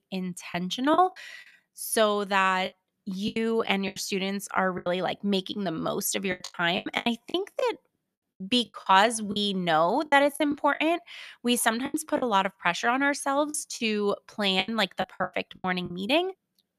intentional so that you and your students are really like making the most of your time. And I think that. Because we know that it's important, we sometimes put a lot of pressure on ourselves to plan like the perfect morning meeting.